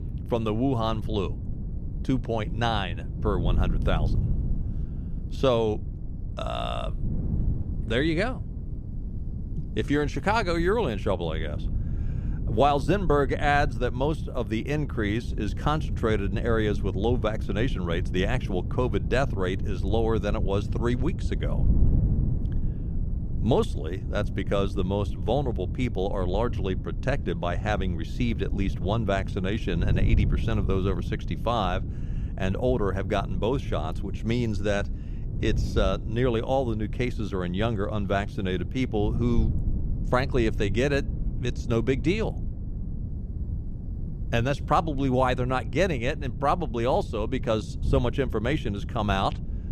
from the Wuhan flu, 2.9 per 100,000. So, uh, there you go. If you're in Chicago, you're really in trouble, I guess. While Zinberg adds that most of the increase is concentrated in areas with low vaccination rates, the actual COVID death rate is lower than it was three weeks ago. Mostly, that's because the most vulnerable people are largely protected by having received at least one vaccination, and 80% of those over 65 and older have gotten both shots, which means that. It's uh, nearly all the new cases are in younger, unvaccinated people who, frankly, if they get it, it's no big deal. And that's probably why they're not getting it, and probably also because so much information has come out